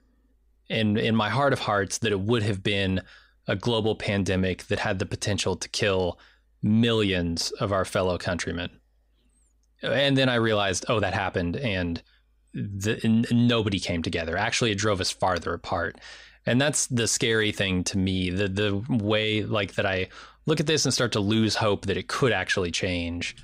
in in my heart of hearts that it would have been a global pandemic that had the potential to kill Millions of our fellow countrymen, and then I realized, oh, that happened, and, the, and nobody came together. Actually, it drove us farther apart, and that's the scary thing to me. The the way like that, I look at this and start to lose hope that it could actually change,